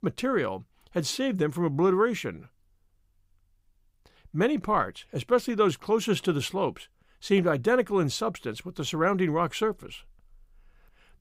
material had saved them from obliteration. Many parts, especially those closest to the slopes, seemed identical in substance with the surrounding rock surface.